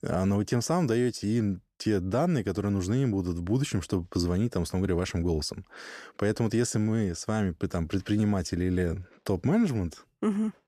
Но вы тем самым даете им те данные, которые нужны им будут в будущем, чтобы позвонить, там, в вашим голосом. Поэтому вот если мы с вами, там, предприниматели или топ-менеджмент uh-huh.